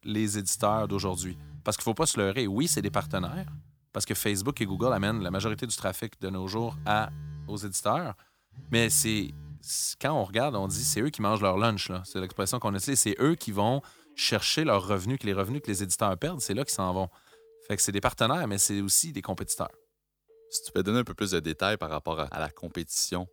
les éditeurs d'aujourd'hui. Parce qu'il ne faut pas se leurrer. Oui, c'est des partenaires, parce que Facebook et Google amènent la majorité du trafic de nos jours à, aux éditeurs. Mais c'est, c'est quand on regarde, on dit c'est eux qui mangent leur lunch. Là. C'est l'expression qu'on utilise. C'est eux qui vont. Chercher leurs revenus, que les revenus que les éditeurs perdent, c'est là qu'ils s'en vont. Fait que c'est des partenaires, mais c'est aussi des compétiteurs. Si tu peux donner un peu plus de détails par rapport à la compétition,